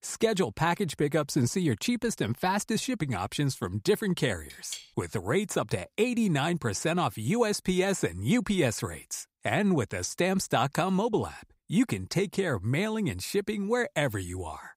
Schedule package pickups and see your cheapest and fastest shipping options from different carriers. With rates up to 89% off USPS and UPS rates. And with the Stamps.com mobile app, you can take care of mailing and shipping wherever you are.